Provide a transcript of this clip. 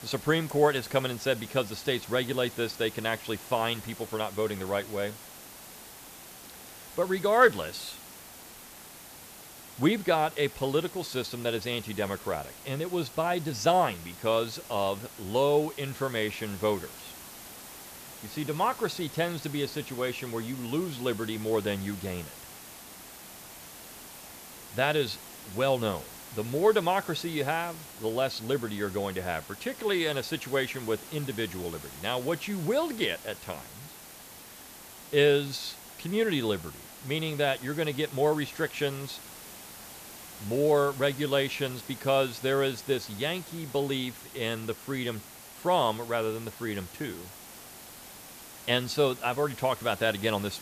The Supreme Court has come in and said because the states regulate this, they can actually fine people for not voting the right way. But regardless. We've got a political system that is anti democratic, and it was by design because of low information voters. You see, democracy tends to be a situation where you lose liberty more than you gain it. That is well known. The more democracy you have, the less liberty you're going to have, particularly in a situation with individual liberty. Now, what you will get at times is community liberty, meaning that you're going to get more restrictions. More regulations because there is this Yankee belief in the freedom from rather than the freedom to. And so I've already talked about that again on this